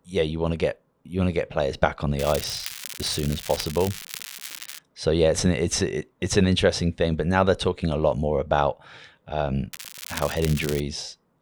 yeah you want to get you want to get players back on the ice as soon as possible so yeah it's an it's a, it's an interesting thing but now they're talking a lot more about um, how head injuries